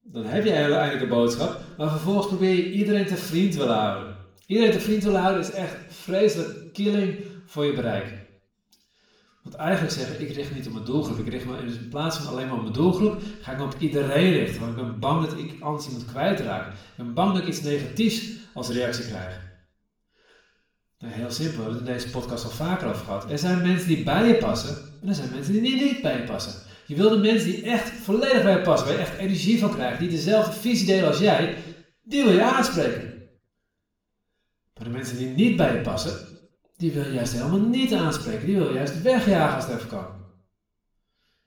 dan heb je eindelijk een boodschap, maar vervolgens probeer je iedereen te vriend willen houden. Iedereen te vriend willen houden is echt vreselijk killing voor je bereik. Want eigenlijk zeggen, ik richt me niet op mijn doelgroep. Ik richt me in plaats van alleen maar op mijn doelgroep, ga ik me op iedereen richten. Want ik ben bang dat ik anders iemand kwijtraak. Ik ben bang dat ik iets negatiefs als reactie krijg. Nou, heel simpel. We hebben het in deze podcast al vaker over gehad. Er zijn mensen die bij je passen en er zijn mensen die niet bij je passen. Je wil de mensen die echt volledig bij je passen, waar je echt energie van krijgt, die dezelfde visie delen als jij, die wil je aanspreken. Maar de mensen die niet bij je passen... Die wil je juist helemaal niet aanspreken. Die wil je juist wegjagen als het even kan.